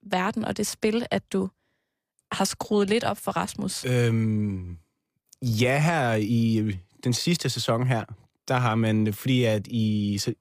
verden og det spil, at du har skruet lidt op for Rasmus? Øhm, ja, her i den sidste sæson her, der har man, fordi at i,